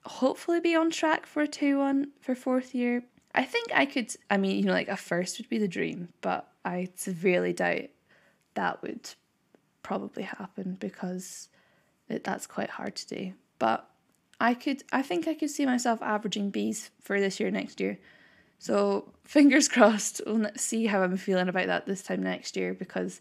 hopefully be on track for a 2-1 for fourth year i think i could i mean you know like a first would be the dream but I severely doubt that would probably happen because it, that's quite hard to do. But I could, I think, I could see myself averaging Bs for this year, next year. So fingers crossed. We'll see how I'm feeling about that this time next year because